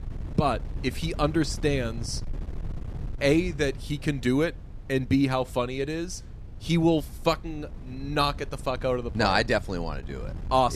but if he understands A, that he can do it and B how funny it is, he will fucking knock it the fuck out of the park. No, I definitely want to do it.